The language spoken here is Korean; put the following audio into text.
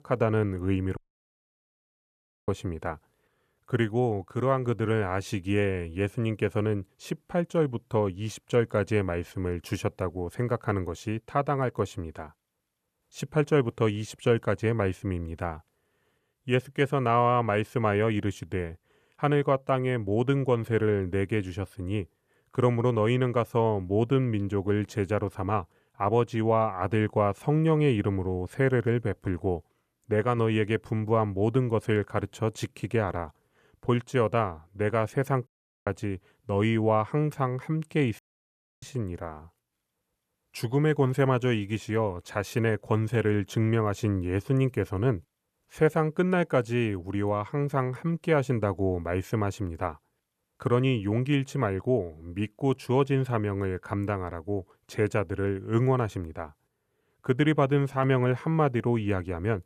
의미로 것입니다. 그리고 그러한 그들을 아시기에 예수님께서는 18절부터 20절까지의 말씀을 주셨다고 생각하는 것이 타당할 것입니다. 18절부터 20절까지의 말씀입니다. 예수께서 나와 말씀하여 이르시되, 하늘과 땅의 모든 권세를 내게 주셨으니, 그러므로 너희는 가서 모든 민족을 제자로 삼아 아버지와 아들과 성령의 이름으로 세례를 베풀고 내가 너희에게 분부한 모든 것을 가르쳐 지키게 하라. 볼지어다 내가 세상 끝날까지 너희와 항상 함께 있으리라 하시니라. 죽음의 권세마저 이기시어 자신의 권세를 증명하신 예수님께서는 세상 끝날까지 우리와 항상 함께 하신다고 말씀하십니다. 그러니 용기 잃지 말고 믿고 주어진 사명을 감당하라고 제자들을 응원하십니다. 그들이 받은 사명을 한마디로 이야기하면